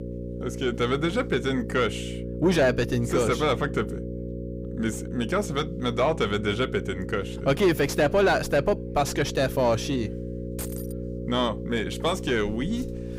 est que t'avais déjà pété une coche Oui, j'avais pété une ça, coche. C'est pas la fois que t'as... Mais, mais quand ça fait mettre dehors, t'avais déjà pété une coche. Là. Ok, fait que c'était pas, la, c'était pas parce que j'étais fâché. Non, mais je pense que oui. Mais,